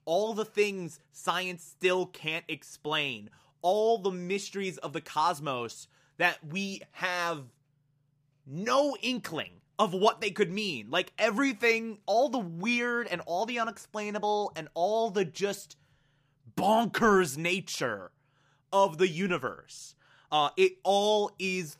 all the things science still can't explain, all the mysteries of the cosmos that we have no inkling of what they could mean like everything all the weird and all the unexplainable and all the just bonkers nature of the universe uh, it all is